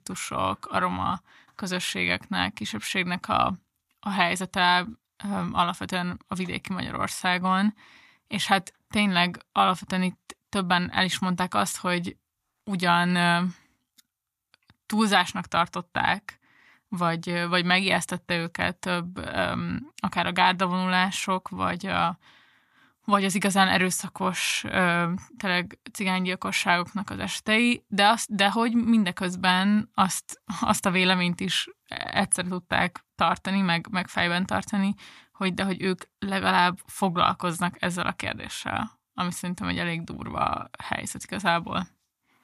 a roma közösségeknek, kisebbségnek a, a, helyzete alapvetően a vidéki Magyarországon. És hát tényleg alapvetően itt többen el is mondták azt, hogy ugyan túlzásnak tartották, vagy, vagy megijesztette őket több, akár a gárdavonulások, vagy a, vagy az igazán erőszakos teleg cigánygyilkosságoknak az estei, de az, de hogy mindeközben azt azt a véleményt is egyszer tudták tartani, meg, meg fejben tartani, hogy de hogy ők legalább foglalkoznak ezzel a kérdéssel, ami szerintem egy elég durva a helyzet igazából.